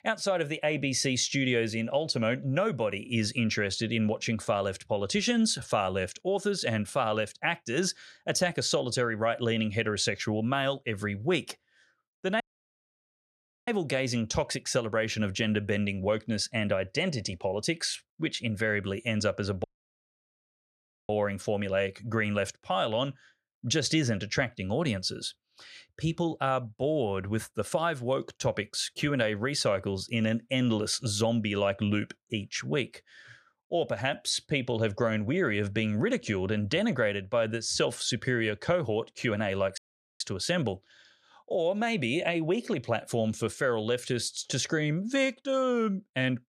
Outside of the ABC studios in Ultimo, nobody is interested in watching far left politicians, far left authors, and far left actors attack a solitary right leaning heterosexual male every week. The naval gazing toxic celebration of gender bending wokeness and identity politics, which invariably ends up as a boring formulaic green left pylon, just isn't attracting audiences. People are bored with the five woke topics Q and A recycles in an endless zombie like loop each week. Or perhaps people have grown weary of being ridiculed and denigrated by the self superior cohort Q and A likes to assemble. Or maybe a weekly platform for feral leftists to scream victim and